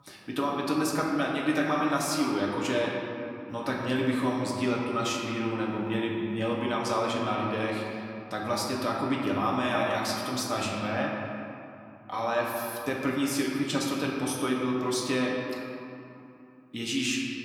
my to, máme, my to dneska někdy tak máme na sílu, jakože no tak měli bychom sdílet tu naši víru, nebo měli, mělo by nám záležet na lidech, tak vlastně to jako by děláme a nějak se v tom snažíme, ale v té první církvi často ten postoj byl prostě, Ježíš,